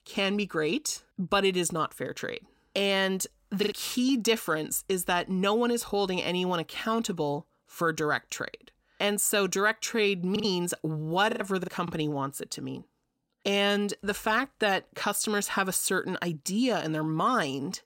can be great, but it is not fair trade. And the key difference is that no one is holding anyone accountable for direct trade. And so direct trade means whatever the company wants it to mean. And the fact that customers have a certain idea in their mind